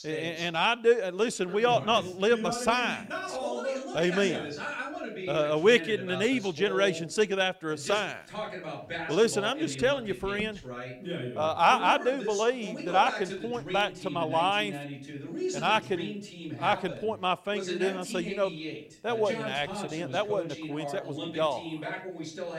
And, and I do. And listen, we ought not live by signs, amen. Uh, a wicked and an evil generation seeketh after a sign. Well, listen, I'm just telling you, friend. Uh, I I do believe that I can point back to my life, and I can. I can point my finger. Then I say, you know, that wasn't an accident. That wasn't a coincidence. That was God